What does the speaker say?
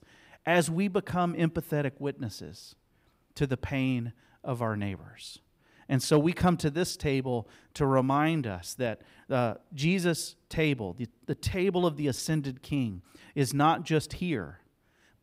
as we become empathetic witnesses to the pain of our neighbors and so we come to this table to remind us that uh, jesus' table the, the table of the ascended king is not just here